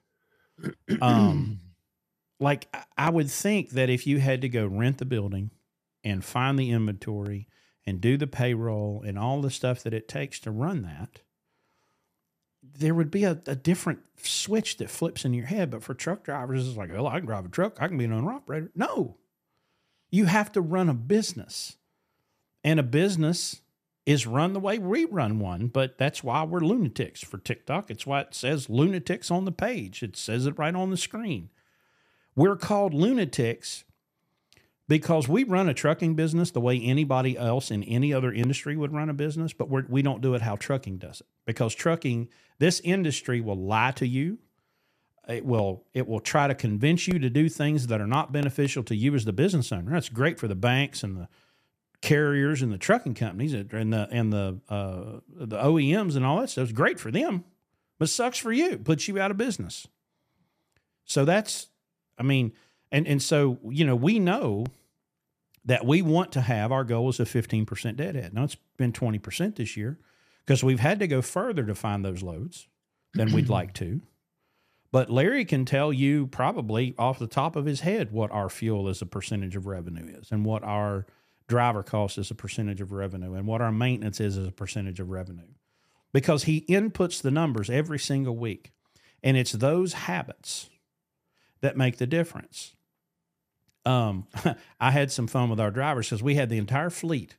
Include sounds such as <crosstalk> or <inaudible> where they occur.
Um, like I would think that if you had to go rent the building and find the inventory and do the payroll and all the stuff that it takes to run that, there would be a, a different switch that flips in your head. But for truck drivers, it's like, oh, well, I can drive a truck, I can be an owner operator. No. You have to run a business. And a business. Is run the way we run one, but that's why we're lunatics for TikTok. It's why it says lunatics on the page. It says it right on the screen. We're called lunatics because we run a trucking business the way anybody else in any other industry would run a business, but we're, we don't do it how trucking does it. Because trucking, this industry, will lie to you. It will. It will try to convince you to do things that are not beneficial to you as the business owner. That's great for the banks and the. Carriers and the trucking companies and the and the uh, the OEMs and all that stuff is great for them, but sucks for you. Puts you out of business. So that's, I mean, and and so you know we know that we want to have our goal is a fifteen percent debt now it's been twenty percent this year because we've had to go further to find those loads than <clears> we'd like to. But Larry can tell you probably off the top of his head what our fuel as a percentage of revenue is and what our driver costs is a percentage of revenue and what our maintenance is as a percentage of revenue because he inputs the numbers every single week and it's those habits that make the difference um, <laughs> i had some fun with our drivers cuz we had the entire fleet